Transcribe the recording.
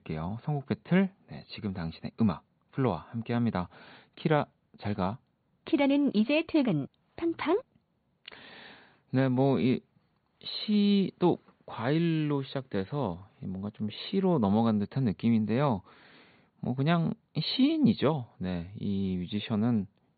선곡 배틀 네 지금 당신의 음악 플로와 함께합니다 키라 잘가 키라는 이제 퇴근 팡팡 네뭐이시또 과일로 시작돼서 뭔가 좀 시로 넘어간 듯한 느낌인데요. 뭐 그냥 시인이죠. 네. 이 뮤지션은